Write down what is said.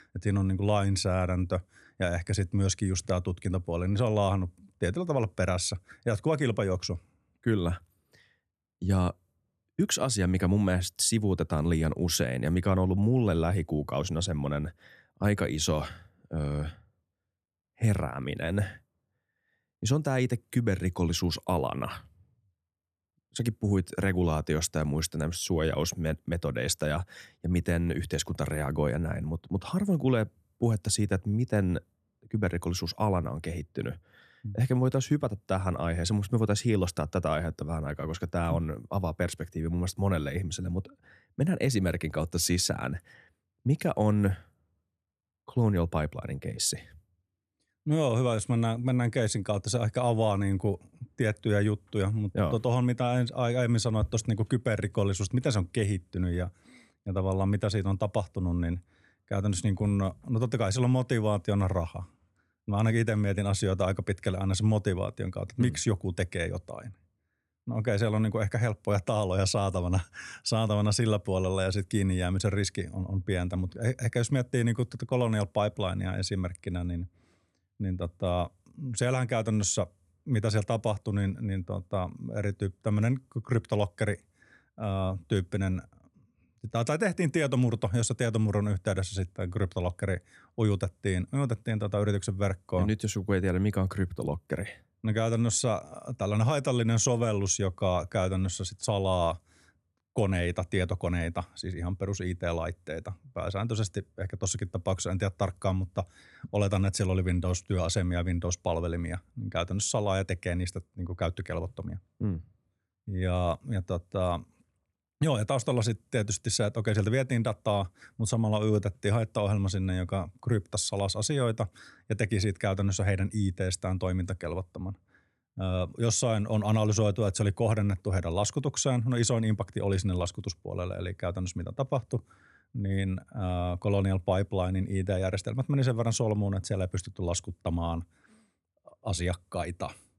Et siinä on niinku lainsäädäntö ja ehkä sitten myöskin tämä tutkintapuoli, niin se on laahannut tietyllä tavalla perässä. Jatkuva kilpajoksu, Kyllä. Ja yksi asia, mikä mun mielestä sivuutetaan liian usein ja mikä on ollut mulle lähikuukausina semmoinen aika iso Herääminen, niin se on tää itse kyberrikollisuusalana. Säkin puhuit regulaatiosta ja muista näistä suojausmetodeista ja, ja miten yhteiskunta reagoi ja näin, mutta mut harvoin kuulee puhetta siitä, että miten alana on kehittynyt. Hmm. Ehkä voitaisiin hypätä tähän aiheeseen, mutta me voitaisiin hiilostaa tätä aihetta vähän aikaa, koska tämä on avaa perspektiivi mun mielestä monelle ihmiselle, mutta mennään esimerkin kautta sisään. Mikä on Colonial Pipelinein keissi. No joo, hyvä, jos mennään keisin mennään kautta, se ehkä avaa niinku tiettyjä juttuja. Mutta joo. tuohon, mitä aiemmin sanoin, että tuosta niinku kyberrikollisuudesta, että mitä se on kehittynyt ja, ja tavallaan mitä siitä on tapahtunut, niin käytännössä, niinku, no totta kai sillä on motivaationa raha. Mä ainakin itse mietin asioita aika pitkälle aina sen motivaation kautta, että hmm. miksi joku tekee jotain okei, siellä on niinku ehkä helppoja taaloja saatavana, saatavana sillä puolella ja sitten kiinni jäämisen riski on, on pientä. Mutta ehkä jos miettii niinku tätä tuota Colonial Pipelinea esimerkkinä, niin, niin tota, siellähän käytännössä, mitä siellä tapahtui, niin, niin tota, ää, tyyppinen, tai tehtiin tietomurto, jossa tietomurron yhteydessä sitten kryptolokkeri ujutettiin, ujutettiin tota yrityksen verkkoon. Ja nyt jos joku ei tiedä, mikä on kryptolokkeri, – No käytännössä tällainen haitallinen sovellus, joka käytännössä sit salaa koneita, tietokoneita, siis ihan perus IT-laitteita. Pääsääntöisesti ehkä tuossakin tapauksessa, en tiedä tarkkaan, mutta oletan, että siellä oli Windows-työasemia ja Windows-palvelimia. Käytännössä salaa ja tekee niistä niinku käyttökelvottomia. Mm. – ja, ja tota, Joo, ja taustalla sitten tietysti se, että okei sieltä vietiin dataa, mutta samalla yritettiin haittaa ohjelma sinne, joka kryptas salas asioita ja teki siitä käytännössä heidän IT-stään toimintakelvottoman. Jossain on analysoitu, että se oli kohdennettu heidän laskutukseen. No isoin impakti oli sinne laskutuspuolelle, eli käytännössä mitä tapahtui. Niin Colonial Pipelinein IT-järjestelmät meni sen verran solmuun, että siellä ei pystytty laskuttamaan asiakkaita.